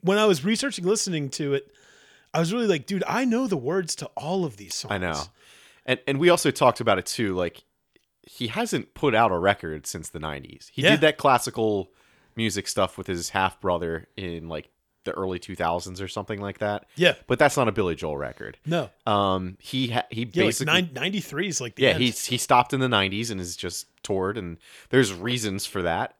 when I was researching listening to it, I was really like, dude, I know the words to all of these songs. I know. And and we also talked about it too, like. He hasn't put out a record since the '90s. He yeah. did that classical music stuff with his half brother in like the early 2000s or something like that. Yeah, but that's not a Billy Joel record. No. Um. He ha- he yeah, basically like 9- 93 is like the yeah he's he stopped in the '90s and is just toured and there's reasons for that.